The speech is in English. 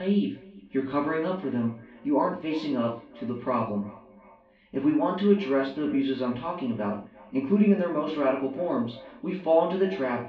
you're covering up for them you aren't facing up to the problem if we want to address the abuses I'm talking about, including in their most radical forms, we fall into the trap